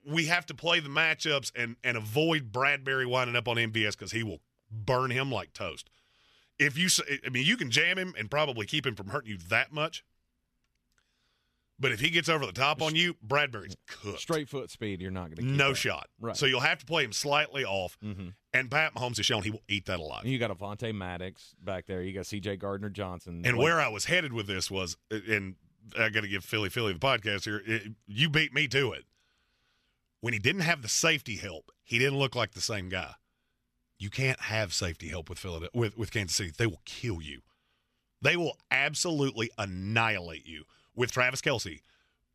we have to play the matchups and and avoid Bradbury winding up on MBS because he will burn him like toast. If you, I mean, you can jam him and probably keep him from hurting you that much, but if he gets over the top on you, Bradbury's cooked. Straight foot speed, you're not going to get no that. shot. Right. So you'll have to play him slightly off. Mm-hmm. And Pat Mahomes has shown he will eat that a lot. You got Avante Maddox back there. You got C.J. Gardner Johnson. And what? where I was headed with this was, and I got to give Philly, Philly the podcast here. It, you beat me to it. When he didn't have the safety help, he didn't look like the same guy. You can't have safety help with Philadelphia with, with Kansas City. They will kill you. They will absolutely annihilate you with Travis Kelsey